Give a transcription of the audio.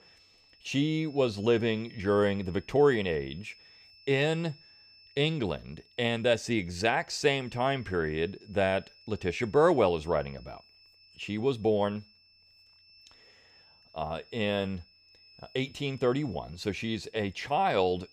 she was living during the Victorian age in England, and that's the exact same time period that Letitia Burwell is writing about. She was born. Uh, in 1831. So she's a child